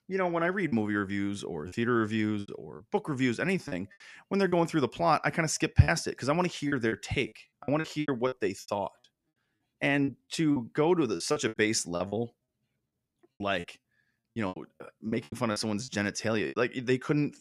you know when i read movie reviews or theater reviews or book reviews anything when they're going through the plot i kind of skip past it cuz i want to hear their take i want to hear what they thought and to go to the, such a base level like you know making fun of someone's genitalia like they couldn't